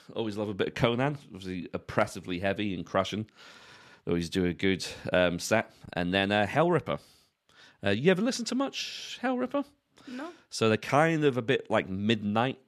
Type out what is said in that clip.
Always love a bit of Conan. Obviously oppressively heavy and crushing. Always do a good um, set. And then uh, Hell Hellripper. Uh, you ever listened to much Hellripper? No. So they're kind of a bit like